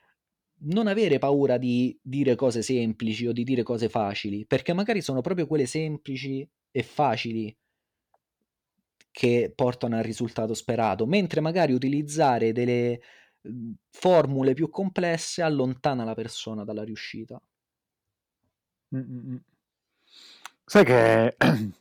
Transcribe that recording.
non avere paura di dire cose semplici o di dire cose facili, perché magari sono proprio quelle semplici e facili che portano al risultato sperato, mentre magari utilizzare delle formule più complesse allontana la persona dalla riuscita. Mm-mm. Sai che